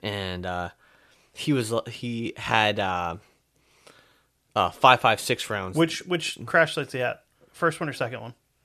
And uh he was he had uh uh 556 five, rounds. Which which crash site at? First one or second one?